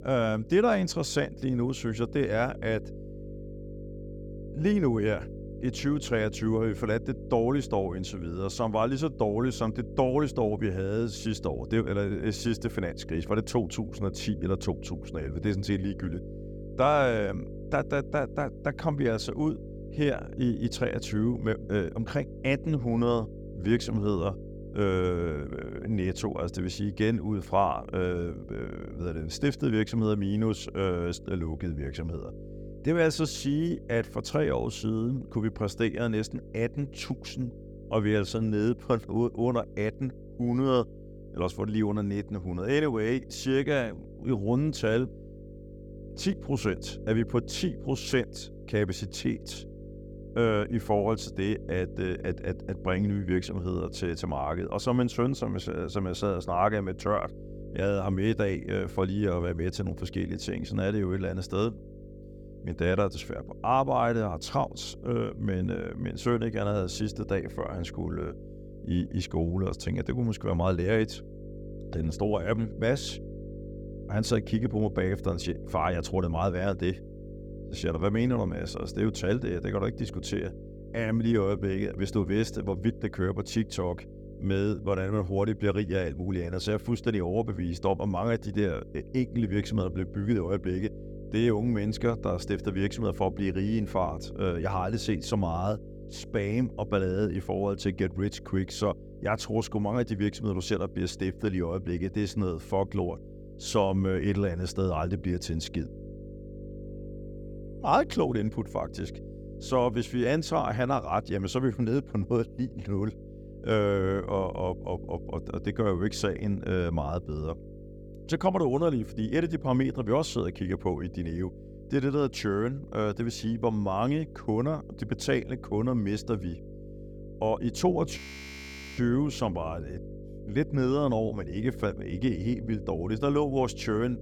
det, der er interessant lige nu, synes jeg, det er, at lige nu her, i 2023, har vi forladt det dårligste år indtil videre, som var lige så dårligt som det dårligste år, vi havde sidste år. Det, eller Sidste finanskrise, var det 2010 eller 2011? Det er sådan set ligegyldigt. Der, der, der, der, der, der, der kom vi altså ud her i, i 23 med øh, omkring 1.800 virksomheder øh, netto, altså det vil sige igen ud fra øh, øh, hvad det? stiftede virksomheder minus øh, lukkede virksomheder. Det vil altså sige, at for tre år siden kunne vi præstere næsten 18.000, og vi er altså nede på under 1.800, eller også for lige under 1.900. Anyway, cirka i tal 10%, er vi på 10% procent kapacitet, i forhold til det, at, at, at, at bringe nye virksomheder til, til markedet. Og så min søn, som jeg, som jeg sad og snakkede med tørt, jeg havde ham med i dag for lige at være med til nogle forskellige ting, sådan er det jo et eller andet sted. Min datter er desværre på arbejde og har travlt, øh, men øh, min søn, han havde sidste dag, før han skulle øh, i, i skole, og så tænkte jeg, at det kunne måske være meget lærerigt. Den store af dem, og han sad og kiggede på mig bagefter og sagde, far, jeg tror, det er meget værd end det. Siger du, Hvad mener du med så? Altså, det er jo tal, det, det kan du ikke diskutere. Jamen i øjeblikket, hvis du vidste, hvor vildt det kører på TikTok med, hvordan man hurtigt bliver rig af alt muligt andet, så er jeg fuldstændig overbevist om, at mange af de der enkelte virksomheder, der bliver bygget i øjeblikket, det er unge mennesker, der stifter virksomheder for at blive rige i en fart. Jeg har aldrig set så meget spam og ballade i forhold til Get Rich Quick, så jeg tror sgu mange af de virksomheder, du ser, der bliver stiftet i øjeblikket, det er sådan noget lort, som et eller andet sted aldrig bliver til en skid. Meget klogt input faktisk. Så hvis vi antager, at han har ret, jamen så er vi nede på noget lige 0. Øh, og, og, og, og, og det gør jo ikke sagen øh, meget bedre. Så kommer du underligt, fordi et af de parametre, vi også sidder og kigger på i Dineo, det er det der hedder churn. Øh, det vil sige, hvor mange kunder, de betalende kunder, mister vi. Og i 22, som var lidt, lidt nederen år, men ikke ikke helt vildt dårligt, der lå vores churn